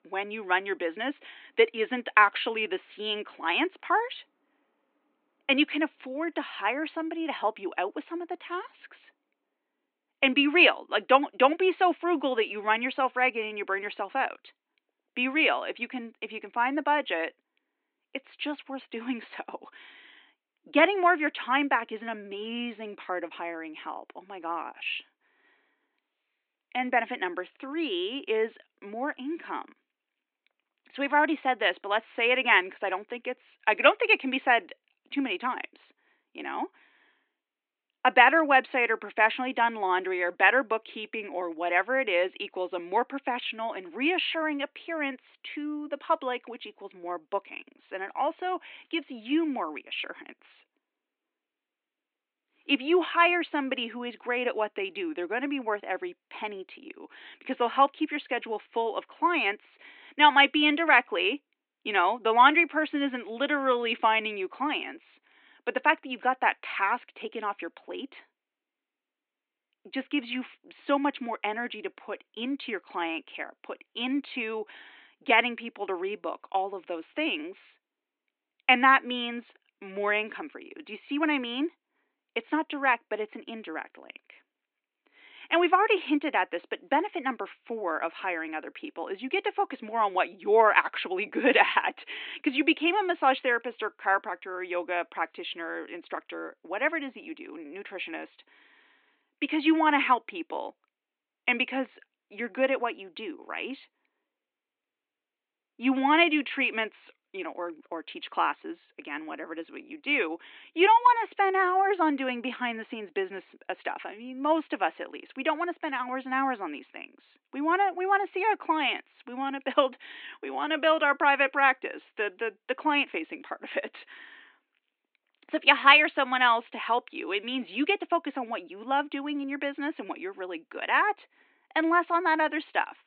when you run your business that isn't actually the seeing clients part, and you can afford to hire somebody to help you out with some of the tasks. And be real, like don't don't be so frugal that you run yourself ragged and you burn yourself out. Be real, if you can if you can find the budget, it's just worth doing so. Getting more of your time back is an amazing part of hiring help. Oh my gosh. And benefit number 3 is more income. So we've already said this, but let's say it again cuz I don't think it's I don't think it can be said too many times, you know? A better website or professionally done laundry or better bookkeeping or whatever it is equals a more professional and reassuring appearance to the public, which equals more bookings. And it also gives you more reassurance. If you hire somebody who is great at what they do, they're going to be worth every penny to you because they'll help keep your schedule full of clients. Now, it might be indirectly. You know, the laundry person isn't literally finding you clients, but the fact that you've got that task taken off your plate just gives you f- so much more energy to put into your client care, put into getting people to rebook, all of those things. And that means more income for you. Do you see what I mean? It's not direct, but it's an indirect link. And we've already hinted at this, but benefit number four of hiring other people is you get to focus more on what you're actually good at. Because you became a massage therapist or chiropractor or yoga practitioner, instructor, whatever it is that you do, nutritionist, because you want to help people and because you're good at what you do, right? You want to do treatments. You know, or, or teach classes again. Whatever it is, what you do, you don't want to spend hours on doing behind the scenes business stuff. I mean, most of us, at least, we don't want to spend hours and hours on these things. We want to we want to see our clients. We want to build, we want to build our private practice, the the, the client facing part of it. So if you hire someone else to help you, it means you get to focus on what you love doing in your business and what you're really good at, and less on that other stuff